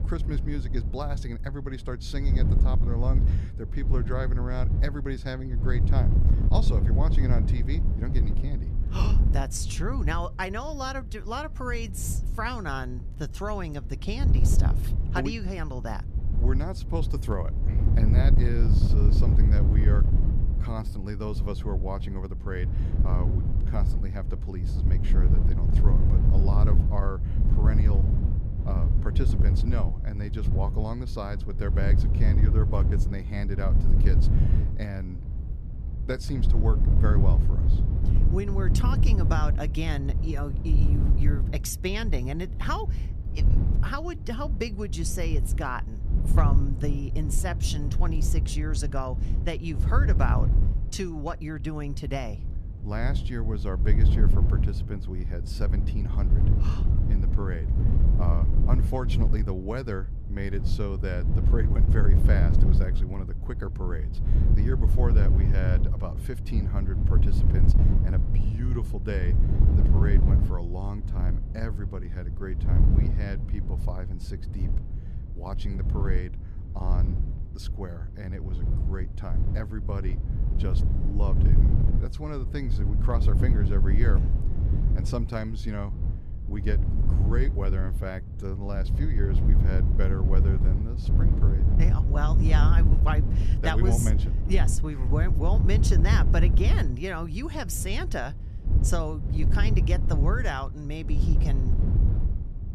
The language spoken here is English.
Christmas music is blasting and everybody starts singing at the top of their lungs their people are driving around everybody's having a great time Also if you're watching it on TV you don't get any candy That's true Now I know a lot of a lot of parades frown on the throwing of the candy stuff How well, do we, you handle that we're not supposed to throw it. and that is uh, something that we are constantly, those of us who are watching over the parade, uh, we constantly have to police is make sure that they don't throw it. but a lot of our perennial uh, participants know, and they just walk along the sides with their bags of candy or their buckets and they hand it out to the kids. and that seems to work very well for us. when we're talking about, again, you know, you, you're expanding. and it, how, it, how, would, how big would you say it's gotten? From the inception 26 years ago that you've heard about to what you're doing today? Last year was our biggest year for participants. We had 1,700 in the parade. Uh, unfortunately, the weather made it so that the parade went very fast. It was actually one of the quicker parades. The year before that, we had about 1,500 participants and a beautiful day. The parade went for a long time, everybody had a great time. We had people five and six deep. Watching the parade on the square, and it was a great time. Everybody just loved it. And that's one of the things that we cross our fingers every year. And sometimes, you know, we get great weather. In fact, in the last few years, we've had better weather than the spring parade. Yeah, well, yeah. I, I, that, that we was, won't mention. Yes, we won't mention that. But again, you know, you have Santa, so you kind of get the word out, and maybe he can